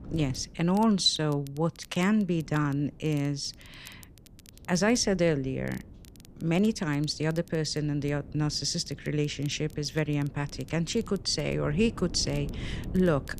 yes and also what can be done is as i said earlier Many times, the other person in the narcissistic relationship is very empathic, and she could say, or he could say, Look,